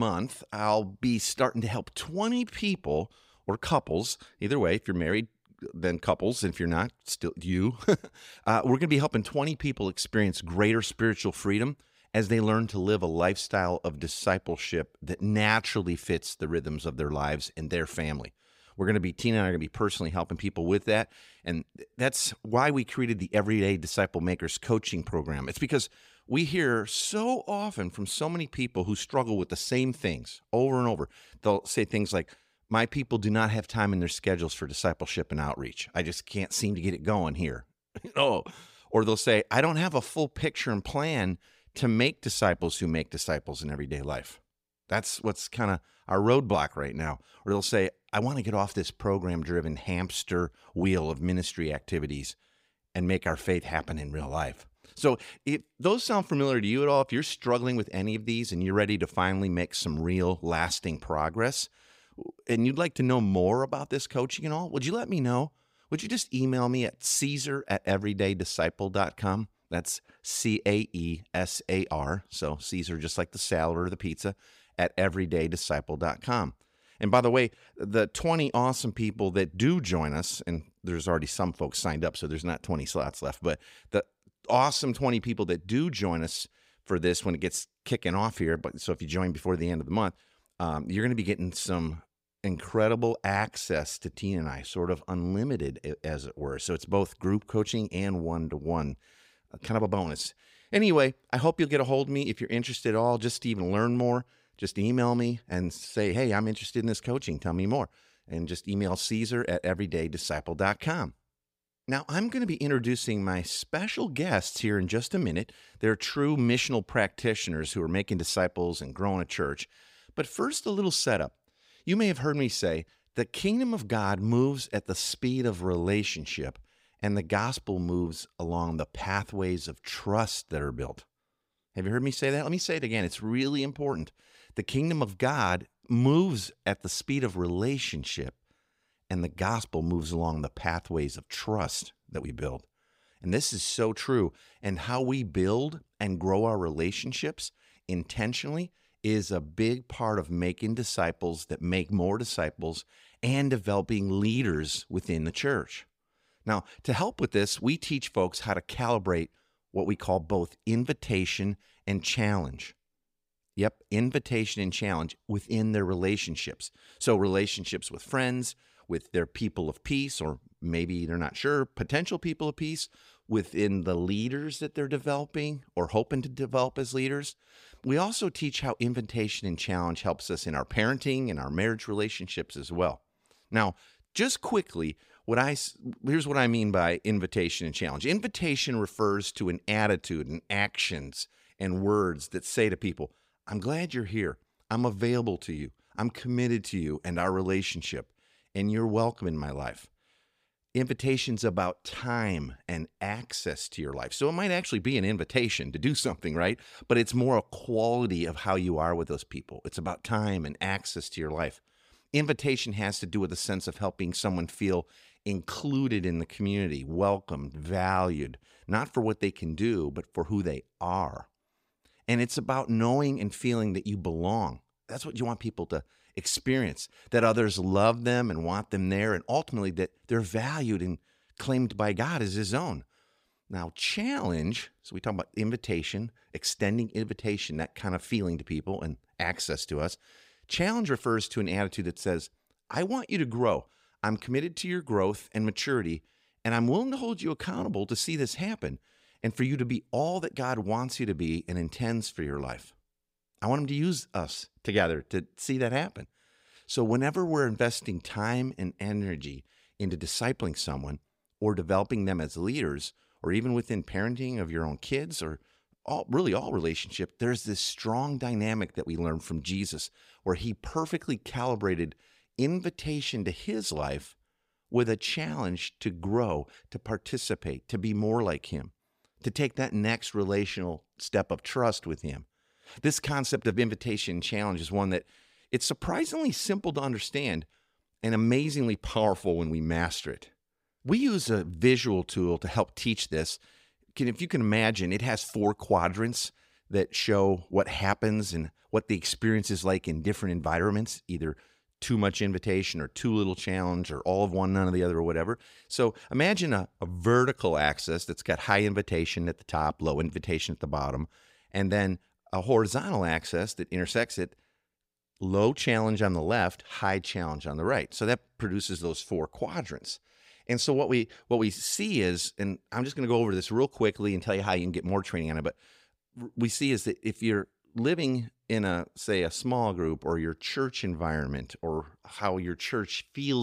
I'll be starting to help 20 people or couples. Either way, if you're married, then couples. And if you're not, still you. uh, we're going to be helping 20 people experience greater spiritual freedom as they learn to live a lifestyle of discipleship that naturally fits the rhythms of their lives and their family. We're going to be, Tina and I are going to be personally helping people with that. And that's why we created the Everyday Disciple Makers Coaching Program. It's because we hear so often from so many people who struggle with the same things over and over. They'll say things like, My people do not have time in their schedules for discipleship and outreach. I just can't seem to get it going here. no. Or they'll say, I don't have a full picture and plan to make disciples who make disciples in everyday life. That's what's kind of our roadblock right now. Or they'll say, I want to get off this program driven hamster wheel of ministry activities and make our faith happen in real life so if those sound familiar to you at all if you're struggling with any of these and you're ready to finally make some real lasting progress and you'd like to know more about this coaching and all would you let me know would you just email me at caesar at everydaydisciple.com that's c-a-e-s-a-r so Caesar, just like the salad or the pizza at everydaydisciple.com and by the way the 20 awesome people that do join us and there's already some folks signed up so there's not 20 slots left but the Awesome 20 people that do join us for this when it gets kicking off here. But so if you join before the end of the month, um, you're going to be getting some incredible access to Tina and I, sort of unlimited, as it were. So it's both group coaching and one to one, kind of a bonus. Anyway, I hope you'll get a hold of me. If you're interested at all, just to even learn more, just email me and say, Hey, I'm interested in this coaching. Tell me more. And just email caesar at everydaydisciple.com. Now, I'm going to be introducing my special guests here in just a minute. They're true missional practitioners who are making disciples and growing a church. But first, a little setup. You may have heard me say, the kingdom of God moves at the speed of relationship, and the gospel moves along the pathways of trust that are built. Have you heard me say that? Let me say it again. It's really important. The kingdom of God moves at the speed of relationship. And the gospel moves along the pathways of trust that we build. And this is so true. And how we build and grow our relationships intentionally is a big part of making disciples that make more disciples and developing leaders within the church. Now, to help with this, we teach folks how to calibrate what we call both invitation and challenge. Yep, invitation and challenge within their relationships. So, relationships with friends with their people of peace or maybe they're not sure potential people of peace within the leaders that they're developing or hoping to develop as leaders. We also teach how invitation and challenge helps us in our parenting and our marriage relationships as well. Now, just quickly, what I here's what I mean by invitation and challenge. Invitation refers to an attitude and actions and words that say to people, I'm glad you're here. I'm available to you. I'm committed to you and our relationship and you're welcome in my life invitations about time and access to your life so it might actually be an invitation to do something right but it's more a quality of how you are with those people it's about time and access to your life invitation has to do with a sense of helping someone feel included in the community welcomed valued not for what they can do but for who they are and it's about knowing and feeling that you belong that's what you want people to experience that others love them and want them there, and ultimately that they're valued and claimed by God as His own. Now, challenge so we talk about invitation, extending invitation, that kind of feeling to people and access to us. Challenge refers to an attitude that says, I want you to grow. I'm committed to your growth and maturity, and I'm willing to hold you accountable to see this happen and for you to be all that God wants you to be and intends for your life. I want Him to use us together to see that happen so whenever we're investing time and energy into discipling someone or developing them as leaders or even within parenting of your own kids or all, really all relationship there's this strong dynamic that we learn from jesus where he perfectly calibrated invitation to his life with a challenge to grow to participate to be more like him to take that next relational step of trust with him this concept of invitation challenge is one that it's surprisingly simple to understand and amazingly powerful when we master it. We use a visual tool to help teach this. If you can imagine, it has four quadrants that show what happens and what the experience is like in different environments either too much invitation or too little challenge or all of one, none of the other, or whatever. So imagine a, a vertical axis that's got high invitation at the top, low invitation at the bottom, and then a horizontal axis that intersects it low challenge on the left, high challenge on the right. So that produces those four quadrants. And so what we what we see is and I'm just going to go over this real quickly and tell you how you can get more training on it, but we see is that if you're living in a say a small group or your church environment or how your church